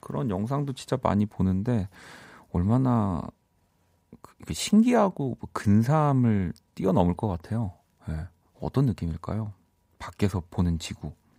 그런 영상도 진짜 많이 보는데, 얼마나 신기하고 뭐 근사함을 뛰어넘을 것 같아요. 네. 어떤 느낌일까요? 밖에서 보는 지구.